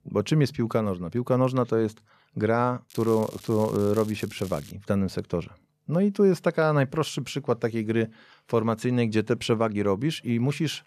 Bo czym jest piłka nożna? Piłka nożna to jest gra, którą, którą robi się przewagi w danym sektorze. No i tu jest taka najprostszy przykład takiej gry formacyjnej, gdzie te przewagi robisz i musisz